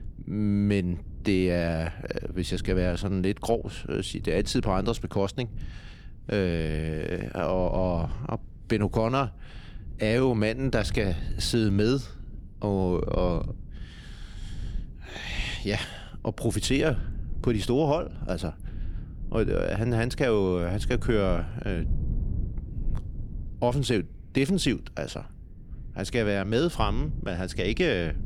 Men det er, hvis jeg skal være sådan lidt grov, så sige, det er altid på andres bekostning. Øh, og, og, og Ben O'Connor er jo manden, der skal sidde med og, og, ja, og, profitere på de store hold. Altså, og han, han skal jo han skal køre øh, offensivt, defensivt. Altså. Han skal være med fremme, men han skal ikke,